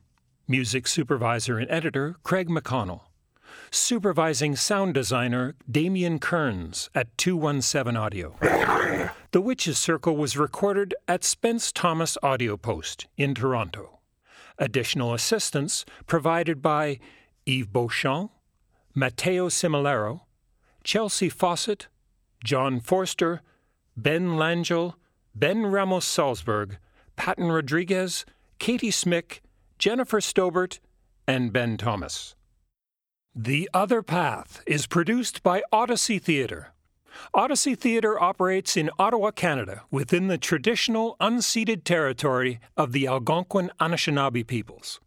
Music supervisor and editor, Craig McConnell. Supervising sound designer, Damian Kearns, at 217 Audio. The Witch's Circle was recorded at Spence Thomas Audio Post in Toronto. Additional assistance provided by Yves Beauchamp, Matteo Similero, Chelsea Fawcett, John Forster, Ben Langel, Ben Ramos-Salzburg, Patton Rodriguez, Katie Smick, Jennifer Stobert, and Ben Thomas. The Other Path is produced by Odyssey Theatre. Odyssey Theatre operates in Ottawa, Canada, within the traditional unceded territory of the Algonquin Anishinaabe peoples.